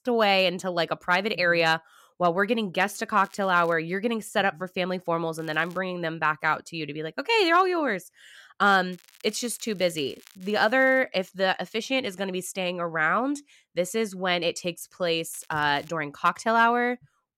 away into like a private area while we're getting guests to cocktail hour you're getting set up for family formals and then i'm bringing them back out to you to be like okay they're all yours um it's just too busy the other if the efficient is going to be staying around this is when it takes place uh during cocktail hour